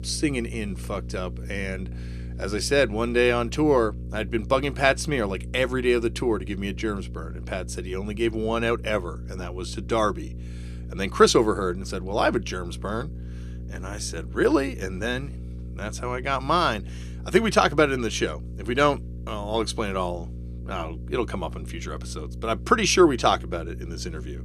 singing in Fucked Up. And as I said, one day on tour, I'd been bugging Pat Smear like every day of the tour to give me a germs burn. And Pat said he only gave one out ever, and that was to Darby. And then Chris overheard and said, Well, I have a germs burn. And I said, Really? And then that's how I got mine. I think we talk about it in the show. If we don't, I'll explain it all. I'll, it'll come up in future episodes. But I'm pretty sure we talk about it in this interview.